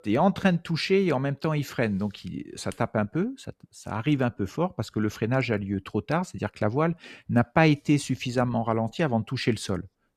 est en train de toucher et en même temps, il freine. Donc, il, ça tape un peu, ça, ça arrive un peu fort parce que le freinage a lieu trop tard, c'est-à-dire que la voile n'a pas été suffisamment ralentie avant de toucher le sol.